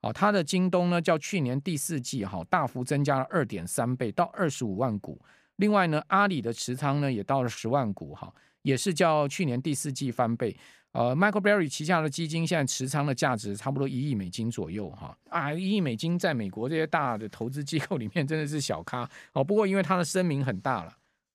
哦、啊，他的京东呢，叫去年第四季哈、啊，大幅增加了二点三倍到二十五万股。另外呢，阿里的持仓呢也到了十万股哈。啊也是叫去年第四季翻倍，呃，Michael Berry 旗下的基金现在持仓的价值差不多一亿美金左右哈啊，一亿美金在美国这些大的投资机构里面真的是小咖哦。不过因为他的声名很大